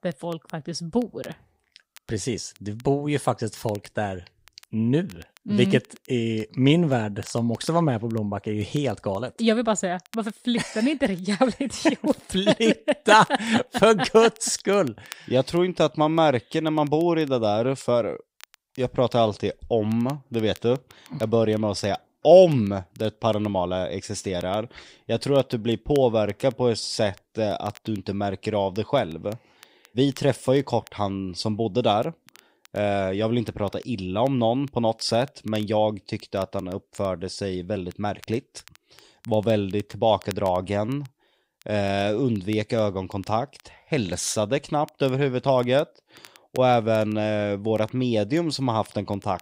där folk faktiskt bor. Precis, det bor ju faktiskt folk där nu. Mm. Vilket i min värld, som också var med på Blomback, är ju helt galet. Jag vill bara säga, varför flyttar ni inte det jävligt? <jord? laughs> Flytta! För guds skull! Jag tror inte att man märker när man bor i det där, för jag pratar alltid om, det vet du, jag börjar med att säga om det paranormala existerar. Jag tror att du blir påverkad på ett sätt att du inte märker av det själv. Vi träffar ju kort han som bodde där, jag vill inte prata illa om någon på något sätt, men jag tyckte att han uppförde sig väldigt märkligt. Var väldigt tillbakadragen. Undvek ögonkontakt. Hälsade knappt överhuvudtaget. Och även vårat medium som har haft en